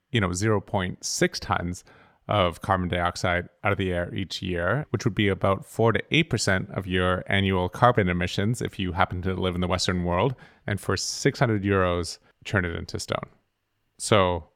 you know 0.6 tons of carbon dioxide out of the air each year, which would be about four to eight percent of your annual carbon emissions if you happen to live in the Western world. And for 600 euros, turn it into stone. So